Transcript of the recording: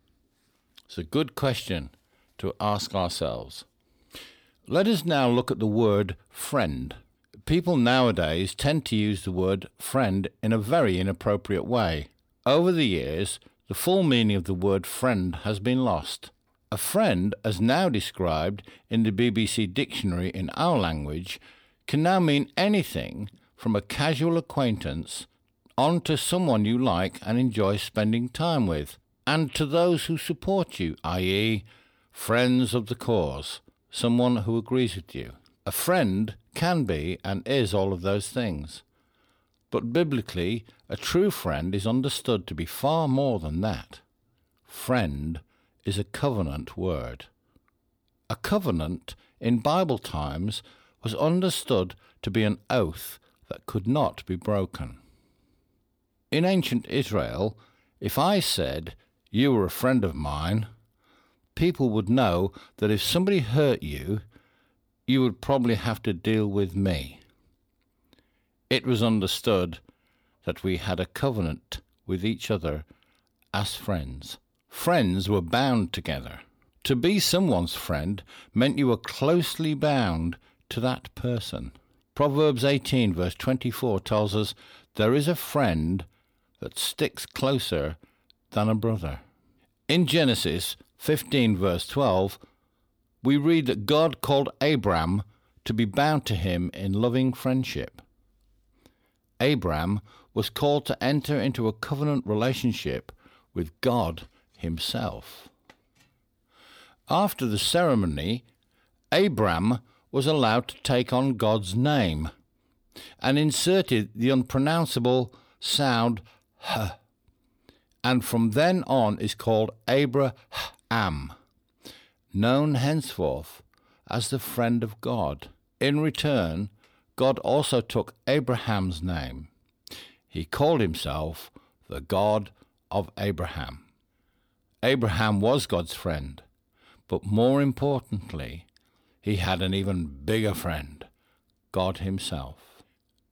It's a good question to ask ourselves. Let us now look at the word friend. People nowadays tend to use the word friend in a very inappropriate way. Over the years, the full meaning of the word friend has been lost. A friend, as now described in the BBC dictionary in our language, can now mean anything. From a casual acquaintance on to someone you like and enjoy spending time with, and to those who support you, i.e., friends of the cause, someone who agrees with you. A friend can be and is all of those things. But biblically, a true friend is understood to be far more than that. Friend is a covenant word. A covenant in Bible times was understood to be an oath that could not be broken in ancient israel if i said you were a friend of mine people would know that if somebody hurt you you would probably have to deal with me it was understood that we had a covenant with each other as friends friends were bound together to be someone's friend meant you were closely bound to that person proverbs 18 verse 24 tells us there is a friend that sticks closer than a brother in genesis 15 verse 12 we read that god called abram to be bound to him in loving friendship abram was called to enter into a covenant relationship with god himself after the ceremony abram. Was allowed to take on God's name and inserted the unpronounceable sound H, and from then on is called Abraham, known henceforth as the friend of God. In return, God also took Abraham's name. He called himself the God of Abraham. Abraham was God's friend, but more importantly, he had an even bigger friend, God Himself.